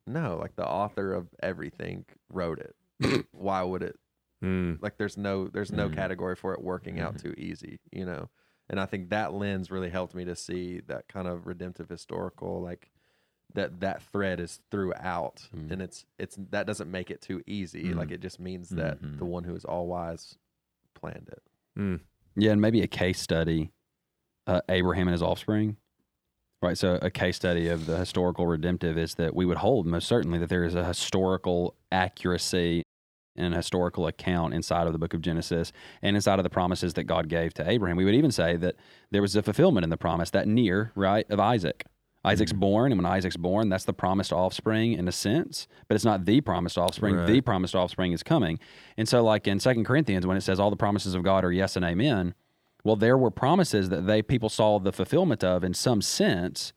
no, like the author of everything wrote it. Why would it? Mm. Like there's no there's mm. no category for it working mm-hmm. out too easy, you know. And I think that lens really helped me to see that kind of redemptive historical like that, that thread is throughout mm. and it's it's that doesn't make it too easy mm. like it just means that mm-hmm. the one who is all-wise planned it. Mm. Yeah, and maybe a case study uh, Abraham and his offspring. Right? So a case study of the historical redemptive is that we would hold most certainly that there is a historical accuracy and a historical account inside of the book of Genesis and inside of the promises that God gave to Abraham. We would even say that there was a fulfillment in the promise that near, right, of Isaac. Isaac's mm-hmm. born and when Isaac's born that's the promised offspring in a sense but it's not the promised offspring right. the promised offspring is coming and so like in 2 Corinthians when it says all the promises of God are yes and amen well there were promises that they people saw the fulfillment of in some sense